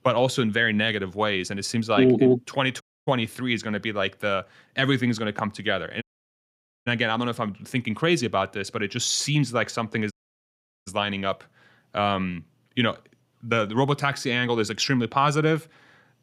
but also in very negative ways. And it seems like mm-hmm. 2023 is gonna be like the everything's gonna come together. And again, I don't know if I'm thinking crazy about this, but it just seems like something is lining up. Um, you know, the, the robot taxi angle is extremely positive